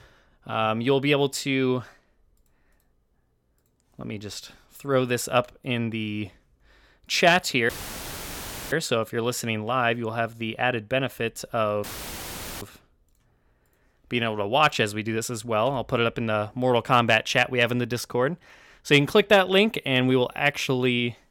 Um, you'll be able to. Let me just throw this up in the chat here. So if you're listening live, you'll have the added benefit of being able to watch as we do this as well. I'll put it up in the Mortal Kombat chat we have in the Discord. So you can click that link and we will actually